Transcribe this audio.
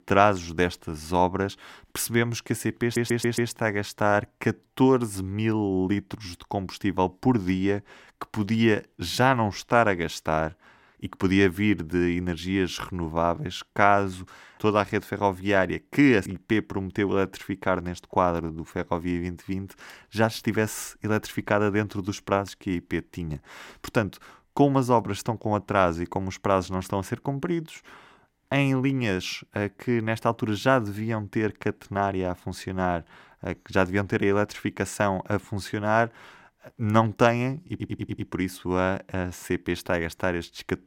destas obras, percebemos que a CP está a gastar 14 mil litros de combustível por dia, que podia já não estar a gastar e que podia vir de energias renováveis, caso toda a rede ferroviária que a IP prometeu eletrificar neste quadro do Ferrovia 2020 já estivesse eletrificada dentro dos prazos que a IP tinha. Portanto, como as obras estão com atraso e como os prazos não estão a ser cumpridos. Em linhas a, que nesta altura já deviam ter catenária a funcionar, a, que já deviam ter a eletrificação a funcionar, não têm e por isso a, a CP está a gastar estes